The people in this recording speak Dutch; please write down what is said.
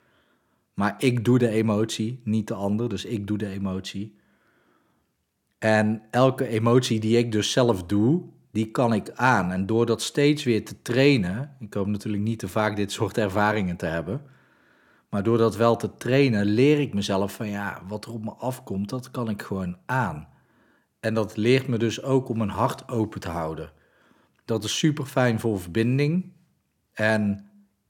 maar ik doe de emotie, niet de ander. Dus ik doe de emotie. En elke emotie die ik dus zelf doe. Die kan ik aan. En door dat steeds weer te trainen, ik hoop natuurlijk niet te vaak dit soort ervaringen te hebben, maar door dat wel te trainen, leer ik mezelf van ja, wat er op me afkomt, dat kan ik gewoon aan. En dat leert me dus ook om mijn hart open te houden. Dat is super fijn voor verbinding. En